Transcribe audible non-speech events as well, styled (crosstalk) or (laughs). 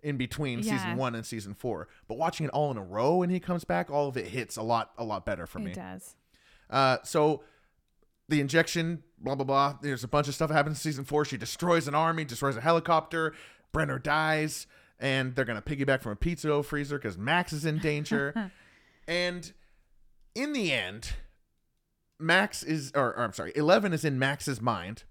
in between yeah. season one and season four. But watching it all in a row when he comes back, all of it hits a lot, a lot better for it me. It does. Uh so the injection, blah blah blah. There's a bunch of stuff that happens in season four. She destroys an army, destroys a helicopter, Brenner dies, and they're gonna piggyback from a pizza freezer because Max is in danger. (laughs) and in the end, Max is or, or I'm sorry, Eleven is in Max's mind